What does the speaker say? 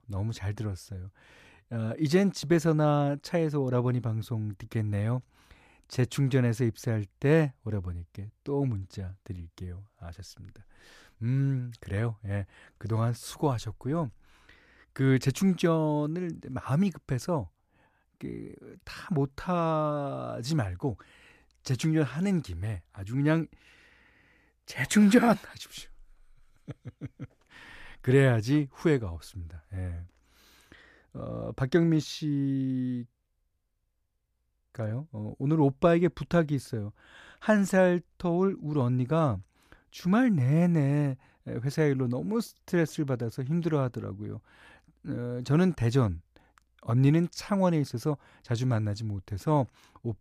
너무 잘 들었어요. 어, 이젠 집에서나 차에서 오라버니 방송 듣겠네요. 재충전해서 입사할 때 오래 보니께 또 문자 드릴게요. 아, 아셨습니다. 음 그래요. 예 그동안 수고하셨고요. 그 재충전을 마음이 급해서 그다 못하지 말고 재충전하는 김에 아주 그냥 재충전 (웃음) 하십시오. (웃음) 그래야지 후회가 없습니다. 예 어, 박경민 씨. 어, 오늘 오빠에게 부탁이 있어요. 한살터울 우리 언니가 주말 내내 회사일로 너무 스트레스를 받아서 힘들어 하더라고요. 어, 저는 대전, 언니는 창원에 있어서 자주 만나지 못해서